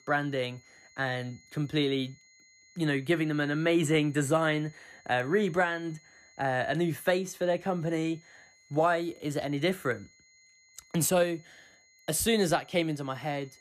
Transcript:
branding and completely you know giving them an amazing design uh, rebrand uh, a new face for their company why is it any different and so as soon as that came into my head